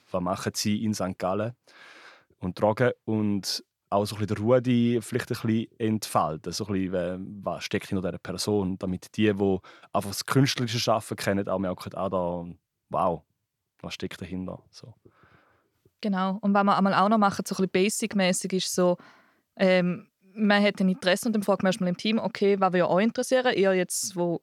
was machen sie in St. Gallen und tragen. Und auch so ein bisschen die Ruhe, die vielleicht ein bisschen entfalten, so ein bisschen, was steckt in dieser Person, damit die, die einfach das künstlerische Arbeiten kennen, auch merken auch da, wow. «Was steckt dahinter?» so. Genau. Und was wir auch noch machen, so ein bisschen basic-mässig, ist so, ähm, man hat ein Interesse und dann fragt man im Team, okay, was würde auch interessieren? Ihr jetzt, wo